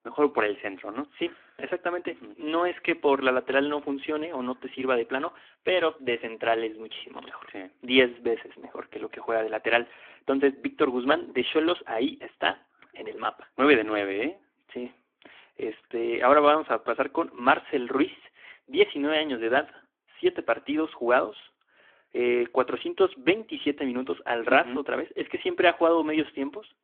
mejor por el centro, ¿no? Sí, exactamente. Uh-huh. No es que por la lateral no funcione o no te sirva de plano, pero de central es muchísimo mejor. Sí. Diez veces mejor que lo que juega de lateral. Entonces, Víctor Guzmán de Cholos ahí está en el mapa. 9 de 9, ¿eh? Sí. Este, ahora vamos a pasar con Marcel Ruiz, 19 años de edad, siete partidos jugados. Eh, 427 minutos al raso uh-huh. otra vez. Es que siempre ha jugado medios tiempos,